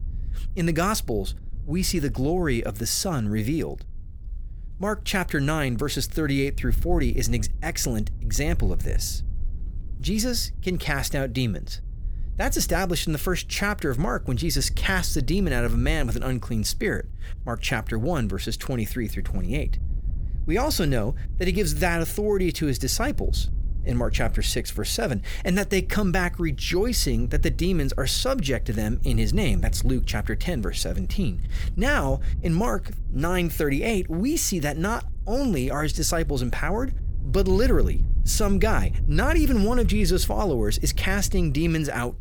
in the gospels we see the glory of the son revealed mark chapter 9 verses 38 through 40 is an ex- excellent example of this jesus can cast out demons. That's established in the first chapter of Mark when Jesus casts the demon out of a man with an unclean spirit. Mark chapter 1 verses 23 through 28. We also know that he gives that authority to his disciples in Mark chapter 6 verse 7 and that they come back rejoicing that the demons are subject to them in his name. That's Luke chapter 10 verse 17. Now, in Mark 9:38, we see that not only are his disciples empowered, but literally some guy not even one of jesus' followers is casting demons out